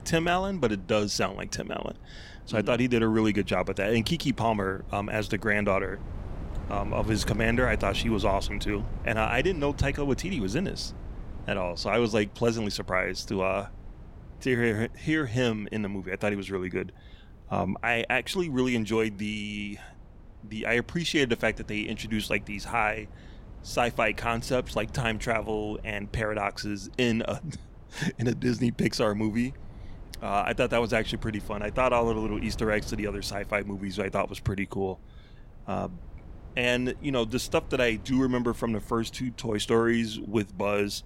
Tim Allen, but it does sound like Tim Allen. So mm-hmm. I thought he did a really good job at that. And Kiki Palmer um, as the granddaughter um, of his commander, I thought she was awesome too. And I, I didn't know Taika Waititi was in this at all, so I was like pleasantly surprised to uh to hear hear him in the movie. I thought he was really good. Um, I actually really enjoyed the. The I appreciated the fact that they introduced like these high sci-fi concepts like time travel and paradoxes in a in a Disney Pixar movie. Uh, I thought that was actually pretty fun. I thought all of the little Easter eggs to the other sci-fi movies I thought was pretty cool. Uh, and you know the stuff that I do remember from the first two Toy Stories with Buzz,